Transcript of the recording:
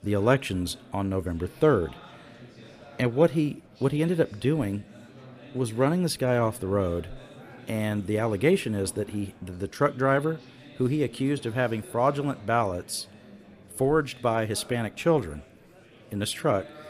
the elections on November 3rd and what he what he ended up doing was running this guy off the road and the allegation is that he the truck driver who he accused of having fraudulent ballots forged by hispanic children in this truck,